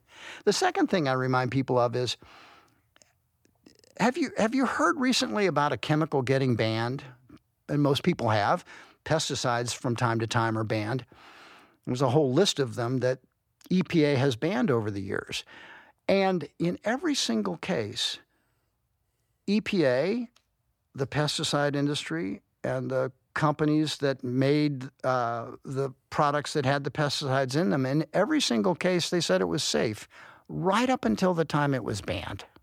The second thing I remind people of is have you have you heard recently about a chemical getting banned? And most people have pesticides from time to time are banned there's a whole list of them that epa has banned over the years and in every single case epa the pesticide industry and the companies that made uh, the products that had the pesticides in them in every single case they said it was safe right up until the time it was banned